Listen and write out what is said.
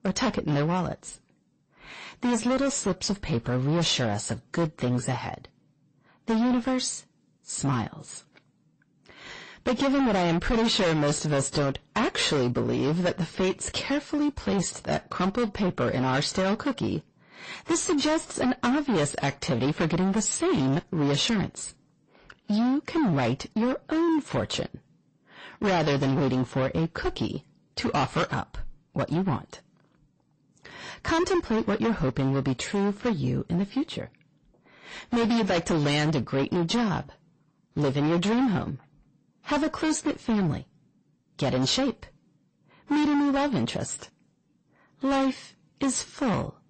or tuck it in their wallets. These little slips of paper reassure us of good things ahead. The universe smiles. But given that I am pretty sure most of us don't actually believe that the fates carefully placed that crumpled paper in our stale cookie, this suggests an obvious activity for getting the same reassurance. You can write your own fortune rather than waiting for a cookie to offer up what you want. Contemplate what you're hoping will be true for you in the future. Maybe you'd like to land a great new job, live in your dream home, have a close knit family. Get in shape. Meet a new love interest. Life is full